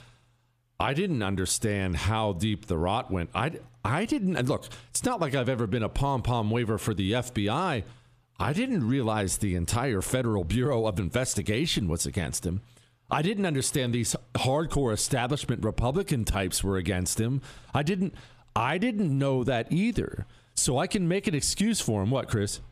i didn't understand how deep the rot went i, I didn't and look it's not like i've ever been a pom pom waiver for the fbi i didn't realize the entire federal bureau of investigation was against him i didn't understand these hardcore establishment republican types were against him i didn't i didn't know that either so I can make an excuse for him, what, Chris?